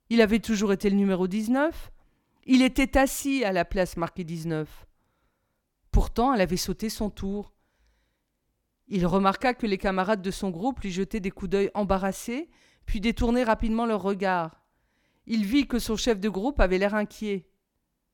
il avait toujours été le numéro dix-neuf. Il était assis à la place marquée 19. Pourtant, elle avait sauté son tour. Il remarqua que les camarades de son groupe lui jetaient des coups d'œil embarrassés, puis détournaient rapidement leurs regards. Il vit que son chef de groupe avait l'air inquiet.